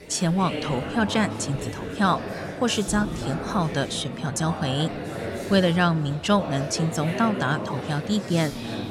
前往投票站亲自投票，或是将填好的选票交回。为了让民众能轻松到达投票地点